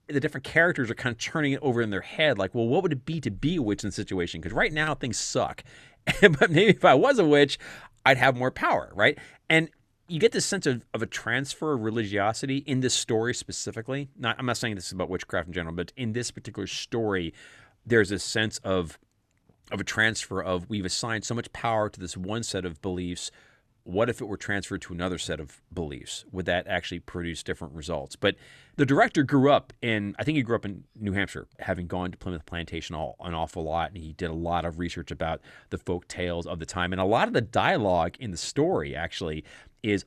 The different characters are kind of turning it over in their head, like, "Well, what would it be to be a witch in this situation?" Because right now things suck, but maybe if I was a witch. I'd have more power, right? And you get this sense of, of a transfer of religiosity in this story specifically. Not, I'm not saying this is about witchcraft in general, but in this particular story, there's a sense of, of a transfer of we've assigned so much power to this one set of beliefs. What if it were transferred to another set of beliefs? Would that actually produce different results? But the director grew up in, I think he grew up in New Hampshire, having gone to Plymouth Plantation all, an awful lot. And he did a lot of research about the folk tales of the time and a lot of the dialogue in the story actually. Is